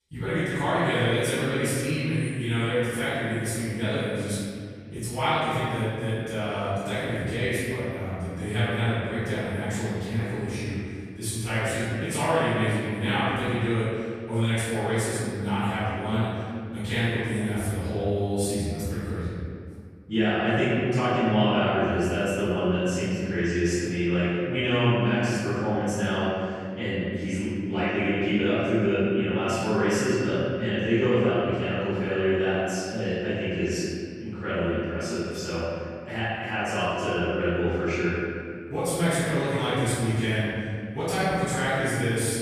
you better get the car together that's everybody's team you know they're at the factory getting this thing together and it was just it's wild to think that that uh, that, that could be the case but um, that they haven't had a breakdown an actual mechanical issue this entire season it's already amazing to me now but they could do it over the next four races and not have one mechanical DNF for the whole season that's pretty crazy yeah I think talking law of averages that's the one that seems the craziest to me like we know Max's performance now and he's likely going to keep it up through the you know last four races but man if they go without a mechanical failure that's I, I think is incredibly impressive so ha- hats off to Red Bull for sure what's Mexico looking like this weekend what type of a track is this